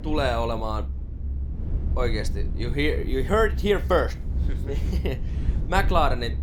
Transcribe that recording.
tulee olemaan oikeasti, you, hear, you heard it here first. McLareni